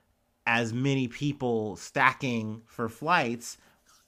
as many people stacking for flights